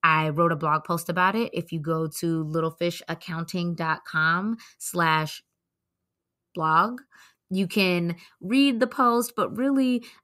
i wrote a blog post about it if you go to littlefishaccounting.com slash blog you can read the post but really